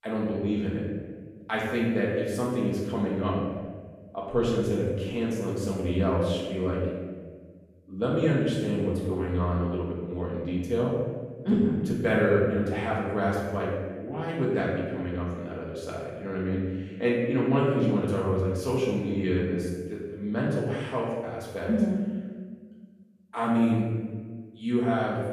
i don't believe in it i think that if something is coming up a person instead of canceling somebody else should be like let me understand what's going on a little bit more in detail to, mm-hmm. to better you know to have a grasp of like why would that be coming up from that other side you know what i mean and you know one of the things you wanted to talk about was like social media and this the, the mental health aspect mm-hmm. i mean you have